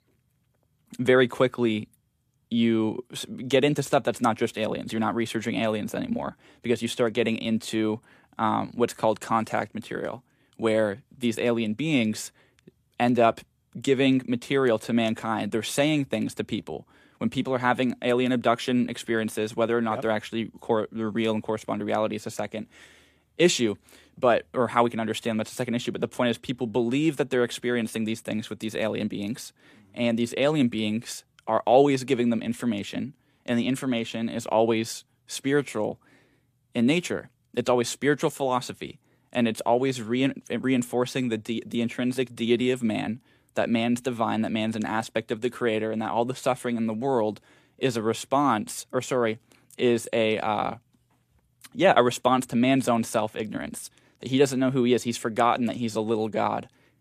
very quickly you get into stuff that's not just aliens. You're not researching aliens anymore because you start getting into um, what's called contact material where these alien beings – end up giving material to mankind. They're saying things to people when people are having alien abduction experiences whether or not yep. they're actually co- they're real and correspond to reality is a second issue, but or how we can understand that's a second issue, but the point is people believe that they're experiencing these things with these alien beings and these alien beings are always giving them information and the information is always spiritual in nature. It's always spiritual philosophy and it's always re- reinforcing the, de- the intrinsic deity of man that man's divine that man's an aspect of the creator and that all the suffering in the world is a response or sorry is a uh, yeah a response to man's own self-ignorance that he doesn't know who he is he's forgotten that he's a little god